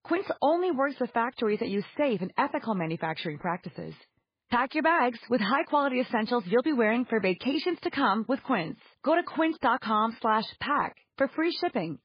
Quince only works with factories that use safe and ethical manufacturing practices. Pack your bags with high-quality essentials you'll be wearing for vacations to come with Quince. Go to quince.com/pack for free shipping